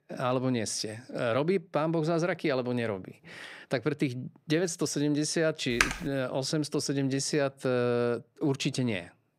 alebo nie ste. Robí pán Boh zázraky alebo nerobí? Tak pre tých 970 či 870 určite nie.